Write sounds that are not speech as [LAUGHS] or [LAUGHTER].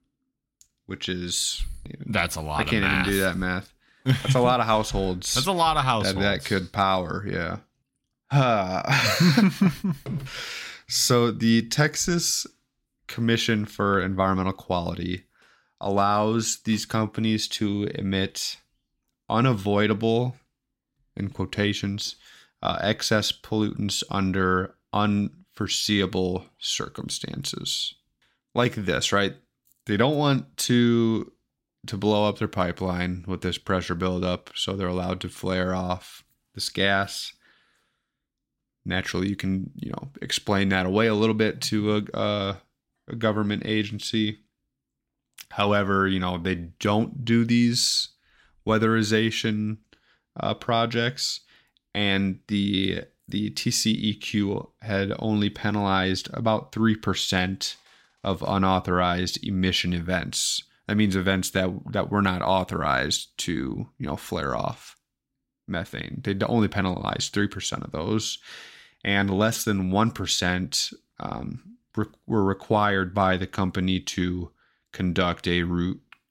Which is that's a lot. I of can't math. even do that math. That's a [LAUGHS] lot of households. That's a lot of households that, households. that could power. Yeah. Uh. [LAUGHS] so the texas commission for environmental quality allows these companies to emit unavoidable in quotations uh, excess pollutants under unforeseeable circumstances like this right they don't want to to blow up their pipeline with this pressure buildup so they're allowed to flare off this gas Naturally, you can you know explain that away a little bit to a, a government agency. However, you know they don't do these weatherization uh, projects, and the the TCEQ had only penalized about three percent of unauthorized emission events. That means events that that were not authorized to you know flare off methane. They only penalized three percent of those. And less than one um, re- percent were required by the company to conduct a root